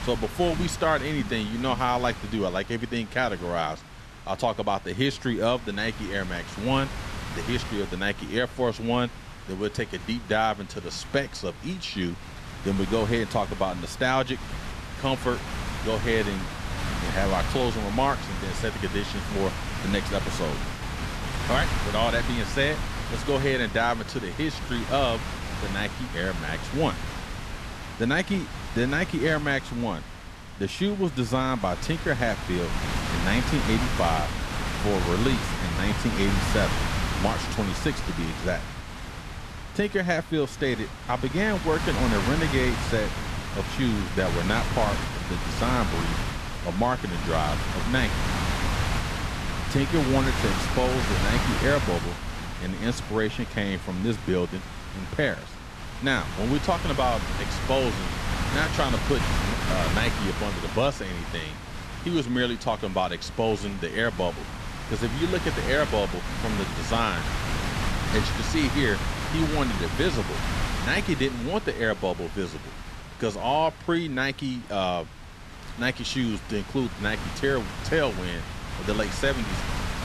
so before we start anything you know how i like to do i like everything categorized i'll talk about the history of the nike air max 1 the history of the nike air force 1 then we'll take a deep dive into the specs of each shoe then we we'll go ahead and talk about nostalgic comfort go ahead and have our closing remarks and then set the conditions for the next episode all right with all that being said let's go ahead and dive into the history of the nike air max 1 the nike the nike air max 1 the shoe was designed by tinker hatfield in 1985 for release in 1987 march 26th to be exact tinker hatfield stated i began working on a renegade set of shoes that were not part of the design brief of marketing drive of nike tinker wanted to expose the nike air bubble and the inspiration came from this building in paris now when we're talking about exposing not trying to put uh, Nike up under the bus or anything, he was merely talking about exposing the air bubble. Because if you look at the air bubble from the design, as you can see here, he wanted it visible. Nike didn't want the air bubble visible because all pre-Nike uh, Nike shoes, to include the Nike tear, Tailwind of the late seventies,